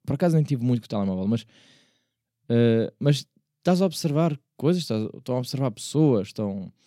por acaso nem tive muito com o telemóvel, mas, uh, mas estás a observar coisas, estás, estão a observar pessoas, estão.